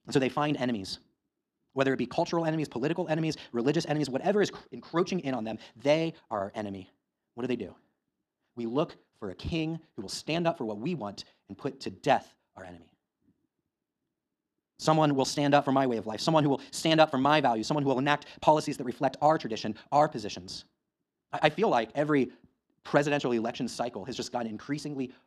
And so they find enemies. Whether it be cultural enemies, political enemies, religious enemies, whatever is encroaching in on them, they are our enemy. What do they do? We look for a king who will stand up for what we want and put to death our enemy. Someone will stand up for my way of life, someone who will stand up for my values, someone who will enact policies that reflect our tradition, our positions. I, I feel like every presidential election cycle has just gotten increasingly